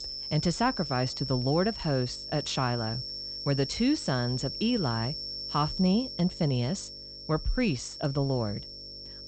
and to sacrifice to the Lord of hosts at Shiloh, where the two sons of Eli, Hophni and Phinehas, were priests of the Lord.